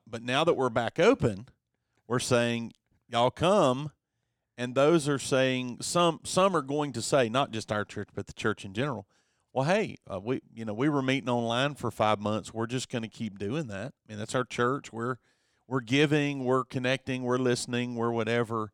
But now that we're back open, we're saying, y'all come and those are saying some, some are going to say not just our church but the church in general. Well, hey, uh, we you know, we were meeting online for 5 months. We're just going to keep doing that. I mean, that's our church. We're we're giving, we're connecting, we're listening, we're whatever.